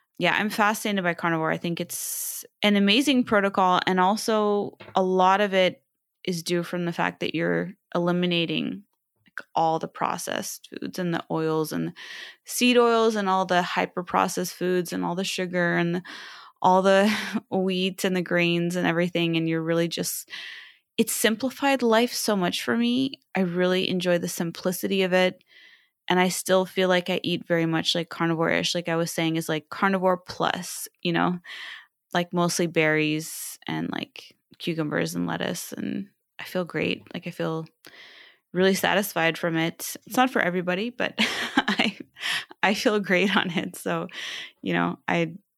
Yeah, I'm fascinated by carnivore. I think it's an amazing protocol. And also a lot of it is due from the fact that you're eliminating all the processed foods and the oils and seed oils and all the hyper processed foods and all the sugar and the, all the weeds and the grains and everything. And you're really just, it simplified life so much for me. I really enjoy the simplicity of it. And I still feel like I eat very much like carnivore ish, like I was saying, is like carnivore plus, you know, like mostly berries and like cucumbers and lettuce. And I feel great. Like I feel. Really satisfied from it. It's not for everybody, but I I feel great on it. So, you know, I